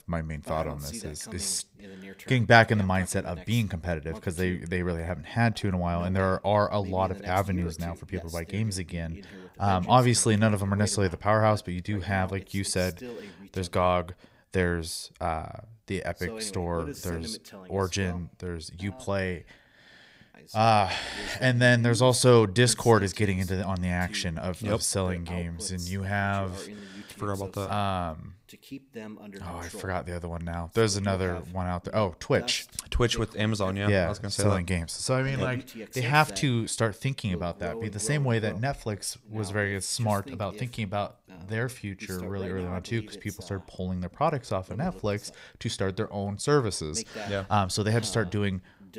my main thought on this: is is getting back in the mindset of being competitive because they they really haven't had to in a while, and there are, are a lot of avenues now for people to buy games again. Um, obviously, none of them are necessarily the powerhouse, but you do have, like you said, there's GOG, there's uh the Epic Store, there's Origin, there's UPlay, Uh and then there's also Discord is getting into the, on the action of, yep. of selling games, and you have. Forgot about that. Um, oh, I forgot the other one. Now there's another one out there. Oh, Twitch. Twitch with Amazon. Yeah, yeah I was gonna say selling that. games. So I mean, yep. like they have to start thinking about that. Be the same way that Netflix was very smart about thinking about their future really early on too, because people started pulling their products off of Netflix to start their own services. Yeah. Um, so they had to start doing